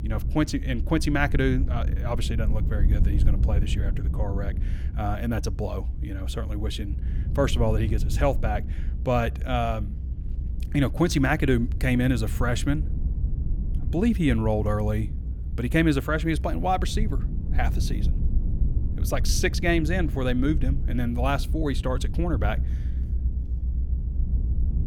You know, if Quincy and Quincy McAdoo, uh, obviously, doesn't look very good that he's going to play this year after the car wreck. Uh, and that's a blow. You know, certainly wishing, first of all, that he gets his health back. But, um, you know, Quincy McAdoo came in as a freshman. I believe he enrolled early, but he came in as a freshman. He was playing wide receiver half the season. It was like six games in before they moved him, and then the last four he starts at cornerback.